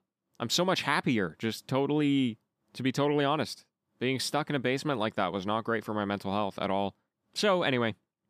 I'm so much happier, just totally, to be totally honest. Being stuck in a basement like that was not great for my mental health at all. So, anyway,